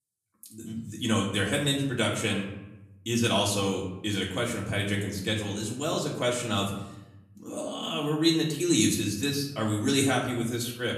you know they're heading into production is it also is it a question of patty jenkins schedule as well as a question of oh, we're reading the tea leaves is this are we really happy with this